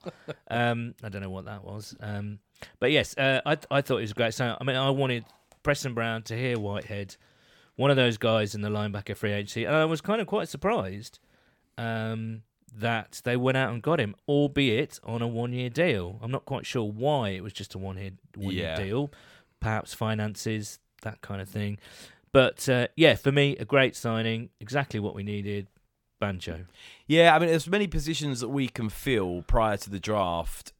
um, I don't know what that was. Um, but yes, uh, I, I thought it was great. So, I mean, I wanted Preston Brown to hear Whitehead, one of those guys in the linebacker free agency. And I was kind of quite surprised. Um that they went out and got him, albeit on a one year deal. I'm not quite sure why it was just a one-year, one yeah. year deal, perhaps finances, that kind of thing. But uh, yeah, for me, a great signing, exactly what we needed. Banjo. Yeah, I mean, as many positions that we can fill prior to the draft